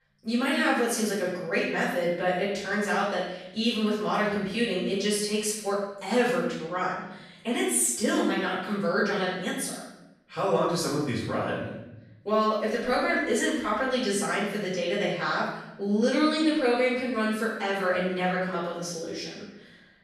You might have what seems like a great method, but it turns out that even with modern computing, it just takes forever to run. And it still might not converge on an answer. How long do some of these run? Well, if the program isn't properly designed for the data they have, literally the program can run forever and never come up with a solution.